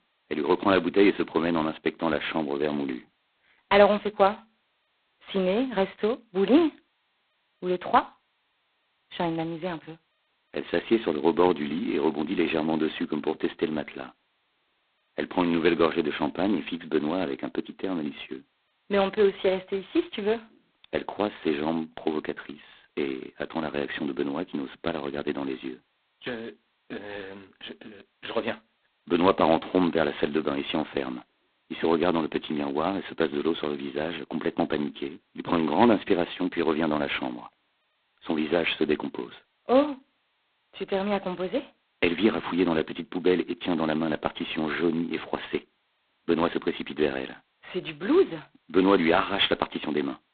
Elle lui reprend la bouteille et se promène en inspectant la chambre vermoulue. Alors on fait quoi Ciné, resto, bowling Ou les trois J'ai envie de m'amuser un peu. Elle s'assied sur le rebord du lit et rebondit légèrement dessus, comme pour tester le matelas. Elle prend une nouvelle gorgée de champagne et fixe Benoît avec un petit air malicieux. Mais on peut aussi rester ici, si tu veux. Elle croise ses jambes provocatrices et attend la réaction de Benoît, qui n'ose pas la regarder dans les yeux. Je. Euh, je, je reviens. Benoît part en trompe vers la salle de bain et s'y enferme. Il se regarde dans le petit miroir et se passe de l'eau sur le visage, complètement paniqué. Il prend une grande inspiration, puis revient dans la chambre. Son visage se décompose. Oh! Tu t'es remis à composer? Elvire a fouillé dans la petite poubelle et tient dans la main la partition jaunie et froissée. Benoît se précipite vers elle. C'est du blues. Benoît lui arrache la partition des mains.